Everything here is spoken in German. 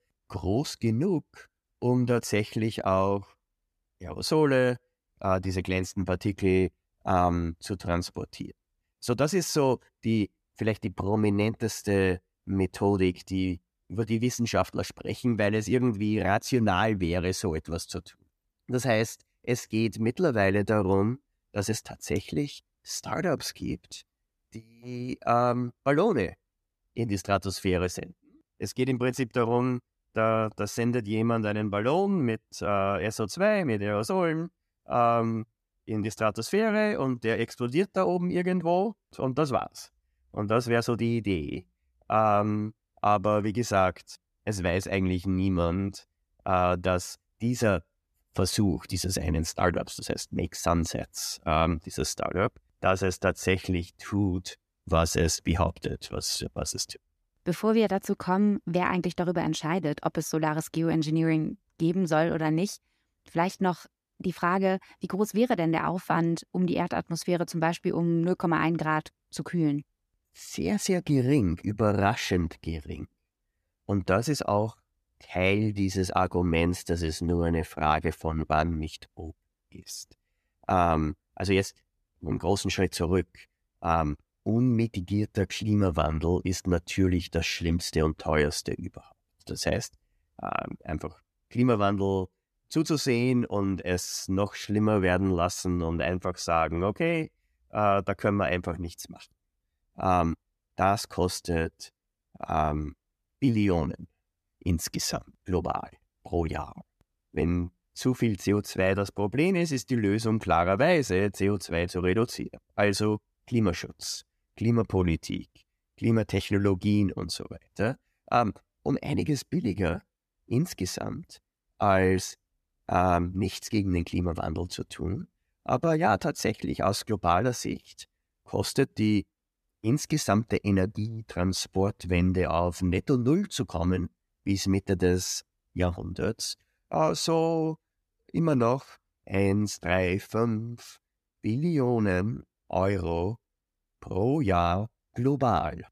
groß genug, um tatsächlich auch Aerosole, äh, diese glänzenden Partikel ähm, zu transportieren. So, das ist so die, vielleicht die prominenteste Methodik, die über die Wissenschaftler sprechen, weil es irgendwie rational wäre, so etwas zu tun. Das heißt, es geht mittlerweile darum, dass es tatsächlich Startups gibt, die ähm, Ballone in die Stratosphäre senden. Es geht im Prinzip darum, da, da sendet jemand einen Ballon mit äh, SO2, mit Aerosolen ähm, in die Stratosphäre und der explodiert da oben irgendwo und das war's. Und das wäre so die Idee. Ähm, aber wie gesagt, es weiß eigentlich niemand, dass dieser Versuch dieses einen Startups, das heißt Make Sunsets, dieses Startup, dass es tatsächlich tut, was es behauptet, was, was es tut. Bevor wir dazu kommen, wer eigentlich darüber entscheidet, ob es solares Geoengineering geben soll oder nicht, vielleicht noch die Frage, wie groß wäre denn der Aufwand, um die Erdatmosphäre zum Beispiel um 0,1 Grad zu kühlen? Sehr, sehr gering, überraschend gering. Und das ist auch Teil dieses Arguments, dass es nur eine Frage von wann nicht ob okay ist. Ähm, also jetzt, einen großen Schritt zurück, ähm, unmitigierter Klimawandel ist natürlich das Schlimmste und Teuerste überhaupt. Das heißt, ähm, einfach Klimawandel zuzusehen und es noch schlimmer werden lassen und einfach sagen, okay, äh, da können wir einfach nichts machen. Um, das kostet um, Billionen insgesamt global pro Jahr. Wenn zu viel CO2 das Problem ist, ist die Lösung klarerweise, CO2 zu reduzieren. Also Klimaschutz, Klimapolitik, Klimatechnologien und so weiter, um, um einiges billiger insgesamt als um, nichts gegen den Klimawandel zu tun. Aber ja, tatsächlich aus globaler Sicht kostet die Insgesamt der Energietransportwende auf Netto Null zu kommen bis Mitte des Jahrhunderts, also immer noch 1, 3, 5 Billionen Euro pro Jahr global.